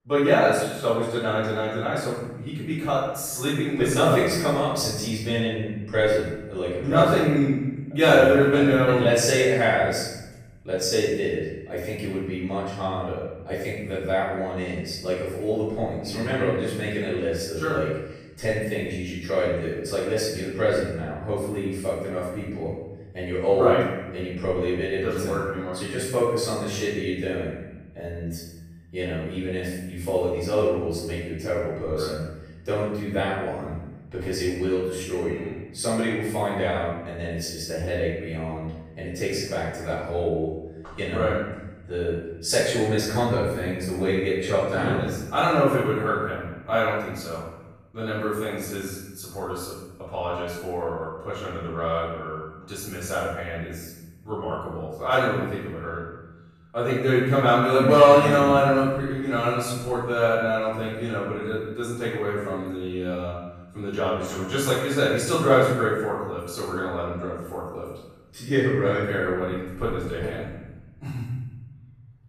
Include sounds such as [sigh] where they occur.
but yeah, it's just always denied, deny, denied. Deny. So he could be caught sleeping but with. But nothing's somebody. come up since he's been in president, like a president, nothing. Yeah, you know, there's been and, no. And let's say it has. Let's say it did. I think it would be much harder. I think that that one is like of all the points. Mm-hmm. Remember, I'm just making a list of sure. like ten things you should try to do. It's like, listen, you're the president now. Hopefully, you fucked enough people, and you're old, right. and you're probably a bit. It imbitant. doesn't work anymore. So just focus on the shit that you're doing, and you know, even if you follow these other rules to make you a terrible person, right. don't do that one because it will destroy mm-hmm. you. Somebody will find out, and then it's just a headache beyond, and it takes it back to that whole, you know. Right. The sexual misconduct thing is the way to get chopped down. It out. is. I don't know if it would hurt him. I don't think so. The number of things his supporters apologize for or push under the rug or dismiss out of hand is remarkable. I don't really think it would hurt him. I think they'd come out and be like, mm-hmm. well, you know, yeah. I don't know, you know, I don't support that. And I don't think, you know, but it, it doesn't take away from the, uh, from the job he's doing. Just like you said, he still drives a great forklift. So we're going to let him drive the forklift. Yeah, right. I don't care what he's putting his dick yeah. in. [laughs]